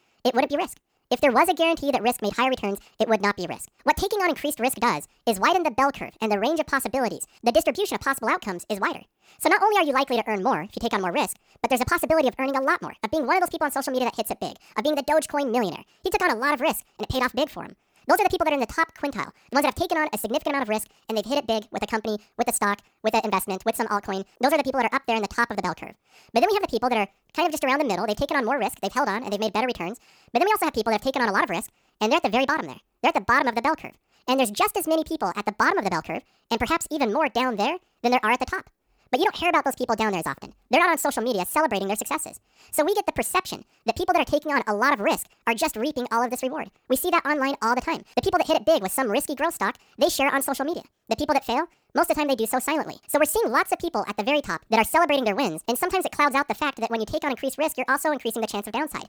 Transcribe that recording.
it wouldn't be risk. If there was a guarantee that risk made higher returns, it would not be risk. What taking on increased risk does is widen the bell curve and the range of possibilities. The distribution of possible outcomes is wider. So not only are you likely to earn more if you take on more risk, but there's a possibility of earning a lot more, of being one of those people on social media that hits it big, of being the Dogecoin millionaire. He took on a lot of risk. And it paid off big for them. Those are the people that are in the top quintile, the ones that have taken on a significant amount of risk and they've hit it big with a company, with a stock, with an investment, with some altcoin. Those are the people that are up there in the top of the bell curve. But then we have the people that are kind of just around the middle. They've taken on more risk, they've held on, and they've made better returns. But then we also have people that have taken on a lot of risk and they're at the very bottom there, they're at the bottom of the bell curve and there's just as many people at the bottom of the bell curve and perhaps even more down there than there are at the top but you don't hear about those people down there as often they're not on social media celebrating their successes so we get the perception that people that are taking on a lot of risk are just reaping all of this reward we see that online all the time the people that hit it big with some risky growth stock they share it on social media the people that fail most of the time, they do so silently. So, we're seeing lots of people at the very top that are celebrating their wins. And sometimes it clouds out the fact that when you take on increased risk, you're also increasing the chance of downside.